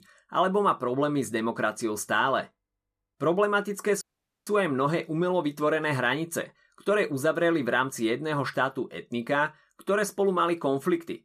alebo má problémy s demokraciou stále. Problematické sú aj mnohé umelo vytvorené hranice, ktoré uzavreli v rámci jedného štátu etnika, ktoré spolu mali konflikty